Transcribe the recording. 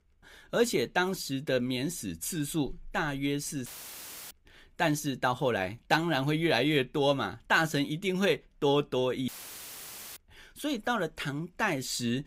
而且当时的免死次数大约是，但是到后来当然会越来越多嘛，大神一定会多多益？所以到了唐代时